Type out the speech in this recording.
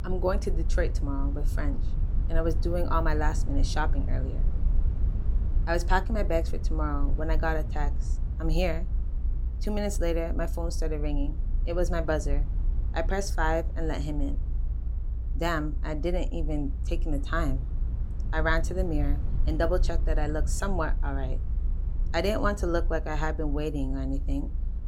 i'm going to detroit tomorrow with french and i was doing all my last minute shopping earlier i was packing my bags for tomorrow when i got a text i'm here 2 minutes later my phone started ringing it was my buzzer i pressed 5 and let him in damn i didn't even take in the time i ran to the mirror and double checked that i looked somewhat all right I didn't want to look like I had been waiting or anything,